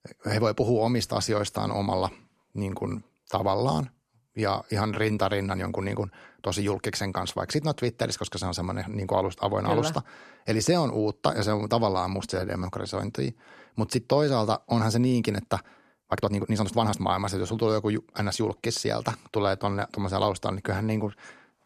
he voi puhua omista asioistaan omalla niin kuin, tavallaan ja ihan rintarinnan jonkun niin kuin, tosi julkisen kanssa, vaikka sit Twitterissä, koska se on semmoinen niin alusta, avoin Älä. alusta. Eli se on uutta ja se on tavallaan musta demokratisointia. Mutta sitten toisaalta onhan se niinkin, että vaikka tuot niin, kuin, niin vanhasta maailmasta, että jos on tulee joku ns. julkki sieltä, tulee tuonne tuommoiseen niin kyllähän niin kuin,